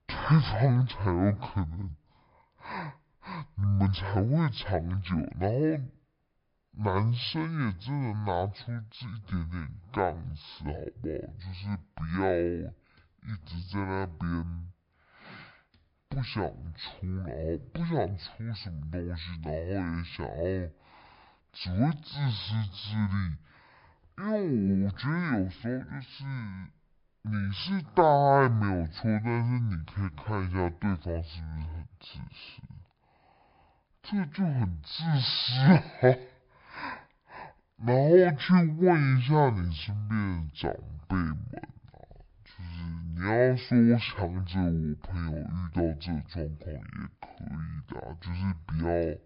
对方才有可能，你们才会长久，然后。男生也真的拿出这一点点杠子，好不好？就是不要一直在那边不想出，然后不想出什么东西，然后也想要只会自私自利。因为我觉得有时候就是你是大爱没有错，但是你可以看一下对方是不是很自私，这就很自私啊。然后去问一下你身边的长辈们啊，就是你要说强者，我朋友遇到这个状况也可以的、啊，就是不要